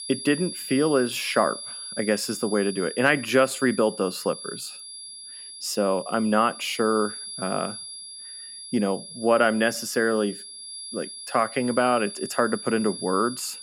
it didn't feel as sharp, I guess is the way to do it. And I just rebuilt those slippers. So I'm not sure uh You know what I'm necessarily like talking about. It's it's hard to put into words,